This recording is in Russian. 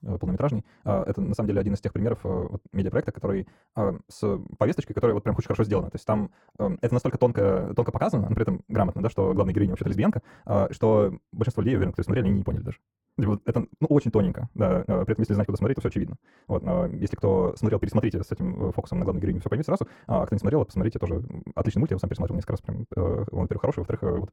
полнометражный. Это, на самом деле, один из тех примеров вот, медиапроекта, который с повесточкой, которая вот прям очень хорошо сделана. То есть там это настолько тонко, тонко показано, но при этом грамотно, да, что главная героиня вообще-то лесбиянка, что большинство людей, я уверен, которые смотрели, они не поняли даже. Это ну, очень тоненько, да. При этом, если знать, куда смотреть, то все очевидно. Вот, если кто смотрел, пересмотрите с этим фокусом на главную героиню, все поймете сразу. А кто не смотрел, вот посмотрите тоже отличный мульт, Я его сам пересматривал несколько раз. Прям, э, он, во-первых, хороший, а, во-вторых, вот